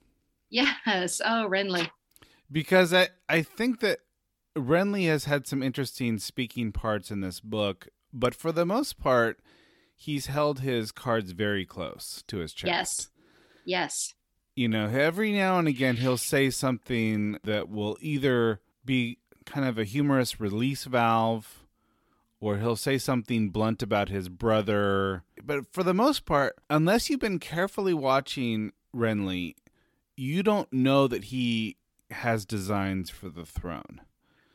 Yes. Oh, Renly. Because I I think that Renly has had some interesting speaking parts in this book, but for the most part. He's held his cards very close to his chest. Yes. Yes. You know, every now and again, he'll say something that will either be kind of a humorous release valve or he'll say something blunt about his brother. But for the most part, unless you've been carefully watching Renly, you don't know that he has designs for the throne.